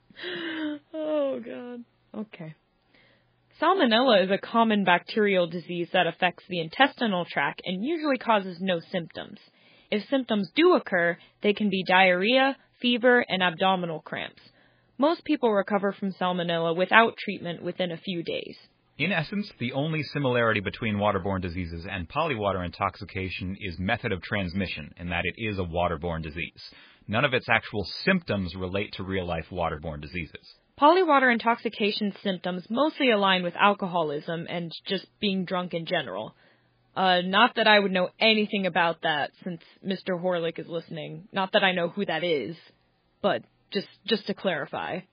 Oh god. Okay. Salmonella is a common bacterial disease that affects the intestinal tract and usually causes no symptoms. If symptoms do occur, they can be diarrhea, fever, and abdominal cramps. Most people recover from salmonella without treatment within a few days. In essence, the only similarity between waterborne diseases and polywater intoxication is method of transmission in that it is a waterborne disease. None of its actual symptoms relate to real-life waterborne diseases. Polywater intoxication symptoms mostly align with alcoholism and just being drunk in general. Uh, not that I would know anything about that since Mr. Horlick is listening. not that I know who that is, but just just to clarify,